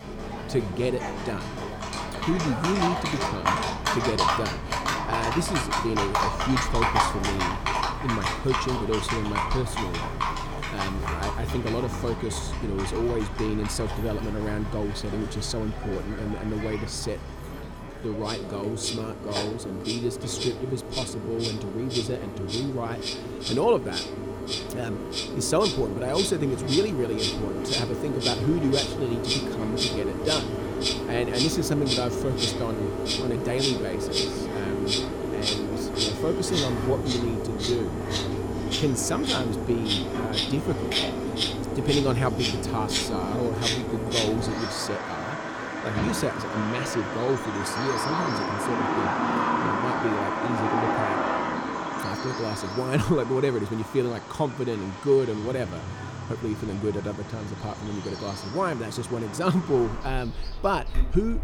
to get it done? Who do you need to become to get it done? Uh, this has been a, a huge focus for me in my coaching, but also in my personal life. Um, I, I think a lot of focus, you know, has always been in self-development around goal setting, which is so important. And, and the way to set the right goals, smart goals, and be as descriptive as possible, and to revisit and to rewrite, and all of that um, is so important. But I also think it's really, really important to have a think about who do you actually need to become to get it done. And, and this is something that I've focused on on a daily basis. Um, and you know, focusing on what you need to do can sometimes be uh, difficult depending on how big the tasks are or how big the goals that you've set are like if you set a massive goal for this year sometimes it can sort of be I mean it might be like easy to look at after a glass of wine or like whatever it is when you're feeling like confident and good and whatever hopefully you're feeling good at other times apart from when you've got a glass of wine but that's just one example um, but who